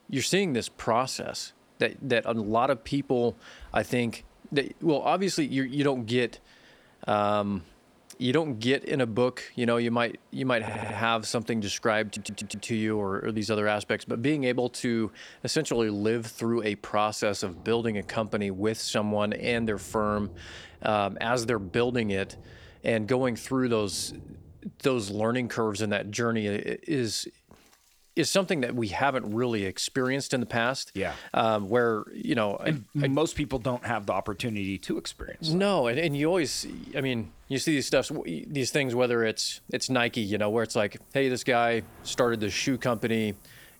you're seeing this process that that a lot of people i think that, well obviously you're, you don't get um, you don't get in a book, you know. You might you might have something described to you, or, or these other aspects. But being able to essentially live through a process of building a company with someone and their firm, um, as they're building it and going through those those learning curves in that journey is. Is something that we haven't really experienced in the past. Yeah, um, where you know, and I, most people don't have the opportunity to experience. That. No, and, and you always, I mean, you see these stuff these things. Whether it's it's Nike, you know, where it's like, hey, this guy started this shoe company,